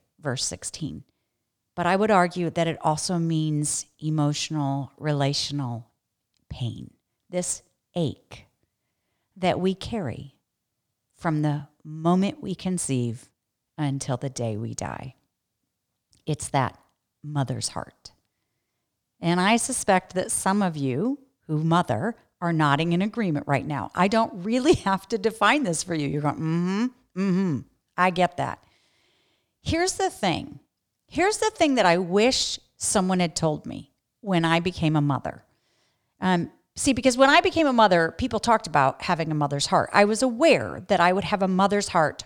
verse 16. But I would argue that it also means emotional, relational pain. This ache that we carry from the moment we conceive until the day we die. It's that mother's heart. And I suspect that some of you who mother are nodding in agreement right now. I don't really have to define this for you. You're going, mm hmm, mm hmm, I get that. Here's the thing here's the thing that i wish someone had told me when i became a mother um, see because when i became a mother people talked about having a mother's heart i was aware that i would have a mother's heart